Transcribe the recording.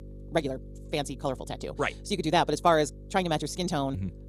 regular fancy colorful tattoo right so you could do that but as far as trying to match your skin tone